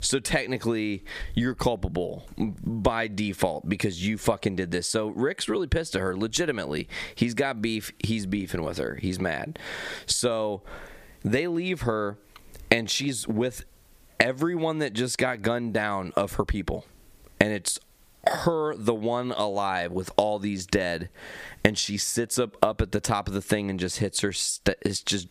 So, technically, you're culpable by default because you fucking did this. So, Rick's really pissed at her, legitimately. He's got beef. He's beefing with her. He's mad. So, they leave her and she's with everyone that just got gunned down of her people and it's her the one alive with all these dead and she sits up up at the top of the thing and just hits her st- it's